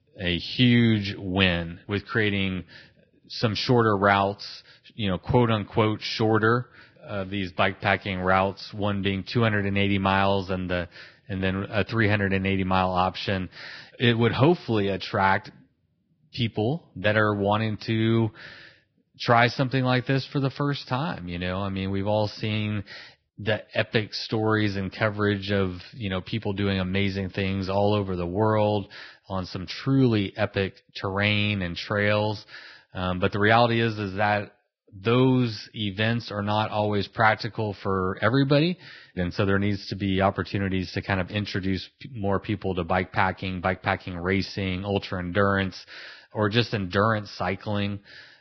a huge win with creating some shorter routes you know quote unquote shorter of these bike packing routes one being 280 miles and the And then a 380 mile option. It would hopefully attract people that are wanting to try something like this for the first time. You know, I mean, we've all seen the epic stories and coverage of, you know, people doing amazing things all over the world on some truly epic terrain and trails. Um, But the reality is, is that those events are not always practical for everybody and so there needs to be opportunities to kind of introduce more people to bikepacking, bikepacking racing, ultra endurance or just endurance cycling.